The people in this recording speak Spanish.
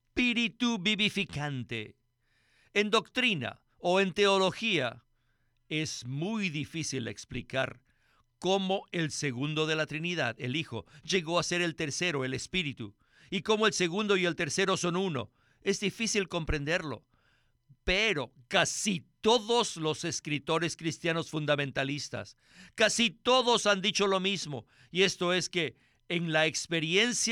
vivificante. En doctrina o en teología, es muy difícil explicar cómo el segundo de la Trinidad, el Hijo, llegó a ser el tercero, el Espíritu, y cómo el segundo y el tercero son uno. Es difícil comprenderlo, pero casi. Todos los escritores cristianos fundamentalistas, casi todos han dicho lo mismo, y esto es que en la